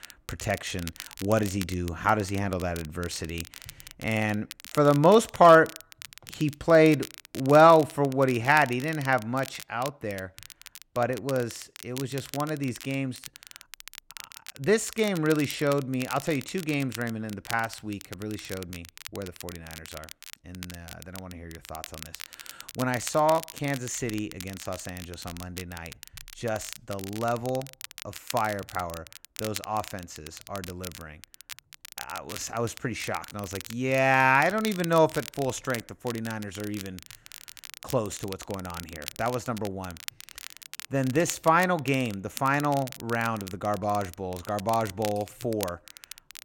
protection what does he do how does he handle that adversity and for the most part he played well for what he had he didn't have much out there but it was it was just one of these games this game really showed me i'll tell you two games raymond in the past week have really showed me where the 49ers are and uh, then i want to hear your thoughts on this when i saw kansas city against los angeles on monday night just the level of firepower those offenses are delivering. I was I was pretty shocked. And I was like, yeah, I don't even know if at full strength the 49ers are even close to what's going on here. That was number one. Then this final game, the final round of the Garbage Bowls, Garbage Bowl four.